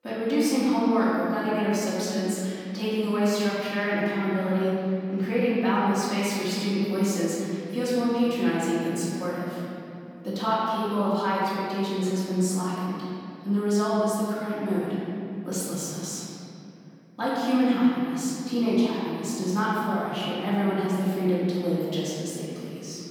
but reducing homework or gutting it of substance, taking away structure and accountability and creating boundless space for student voices feels more patronizing than supportive. The taut cable of high expectations has been slackened, and the result is the current mood, listlessness. Like human happiness, teenage happiness does not flourish when everyone has the freedom to live just as they please.